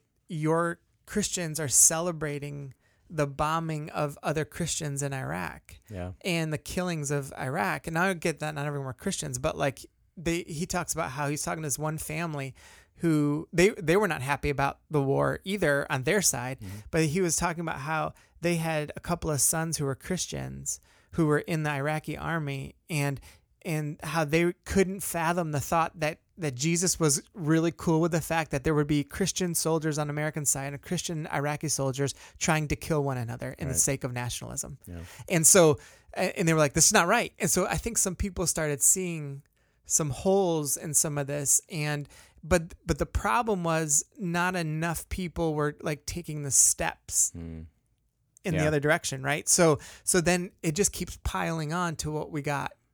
your christians are celebrating the bombing of other christians in iraq yeah. and the killings of iraq and i get that not everyone were christians but like they he talks about how he's talking to his one family who they they were not happy about the war either on their side mm-hmm. but he was talking about how they had a couple of sons who were christians who were in the iraqi army and and how they couldn't fathom the thought that that jesus was really cool with the fact that there would be christian soldiers on american side and christian iraqi soldiers trying to kill one another in right. the sake of nationalism yeah. and so and they were like this is not right and so i think some people started seeing Some holes in some of this. And, but, but the problem was not enough people were like taking the steps Mm. in the other direction, right? So, so then it just keeps piling on to what we got.